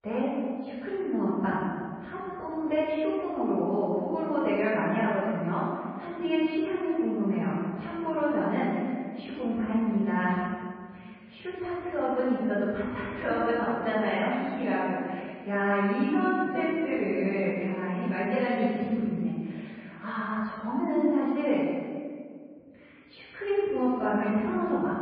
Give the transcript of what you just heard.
대 슈크림붕어빵, 팥붕 대 슈붕으로 호불호 대결 많이 하거든요. 한디의 취향이 궁금해요. 참고로 저는 슈붕파입니다. 슈타트업은 있어도 파타트업은 없잖아요 히히라고 야 이런 센스를 야이 말재간이 있으신 분이네 아 저는 사실 슈크림 붕어빵을 태어나서